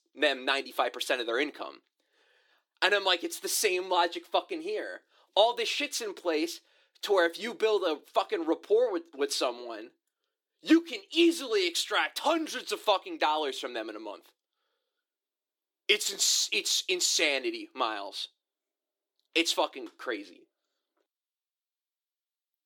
them ninety five percent of their income, and I'm like it's the same logic fucking here. All this shit's in place to where if you build a fucking rapport with, with someone, you can easily extract hundreds of fucking dollars from them in a month. It's ins- it's insanity, Miles. It's fucking crazy.